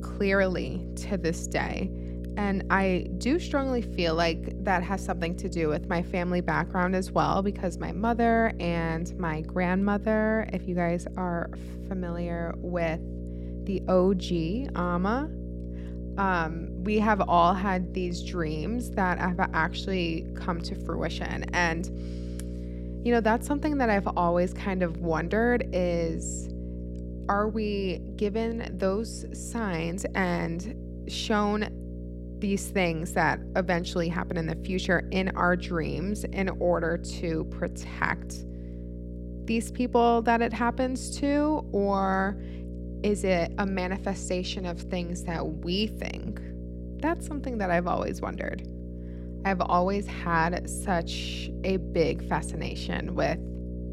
clearly to this day and i do strongly feel like that has something to do with my family background as well because my mother and my grandmother if you guys are familiar with the og ama um, we have all had these dreams that have actually come to fruition and you know that's something that i've always kind of wondered is are we given those signs and shown these things that eventually happen in the future in our dreams in order to protect these people that it happens to or is it a manifestation of things that we think that's something that I've always wondered I have always had such a big fascination with